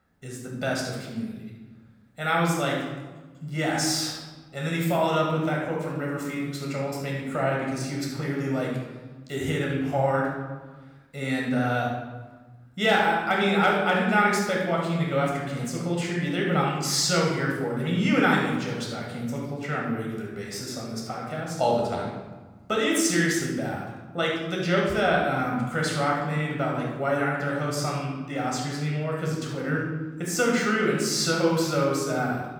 is the best of community. And I was like, yes and then he followed up with that quote from river phoenix which almost made me cry because he was clearly like it hit him hard and uh, yeah i, I mean I, I did not expect joaquin to go after cancel culture either but i'm so here for it i mean you and i make jokes about cancel culture on a regular basis on this podcast all the time but it's seriously bad like the joke that um, chris rock made about like why aren't there hosts on the oscars anymore because of twitter it's so true and so so sad.